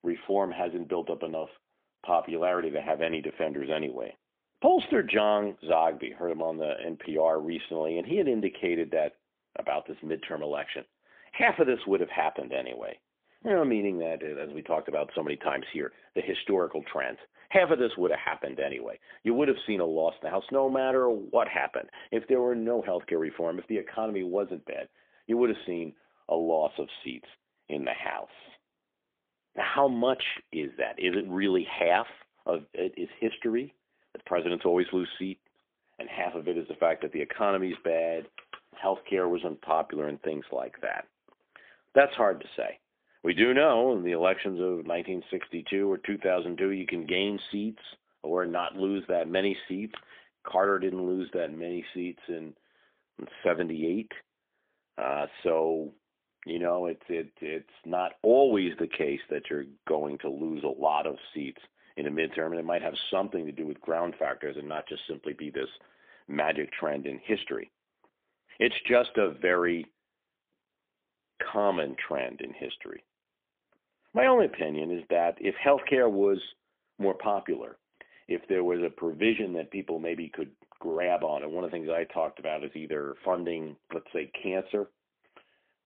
reform hasn't built up enough popularity to have any defenders anyway. Pollster John Zogby, heard him on the NPR recently, and he had indicated that about this midterm election, half of this would have happened anyway. You know, meaning that, as we talked about so many times here, the historical trends, half of this would have happened anyway. You would have seen a loss in the House no matter what happened. If there were no health care reform, if the economy wasn't bad, you would have seen a loss of seats in the House. Now, how much is that? Is it really half of it is history, that presidents always lose seats, and half of it is the fact that the economy is bad, health care was unpopular, and things like that? That's hard to say. We do know in the elections of 1962 or 2002, you can gain seats or not lose that many seats. Carter didn't lose that many seats in, in 78. Uh, so, you know, it's, it, it's not always the case that you're going to lose a lot of seats in a midterm. And it might have something to do with ground factors and not just simply be this magic trend in history. It's just a very common trend in history my only opinion is that if healthcare was more popular if there was a provision that people maybe could grab on and one of the things i talked about is either funding let's say cancer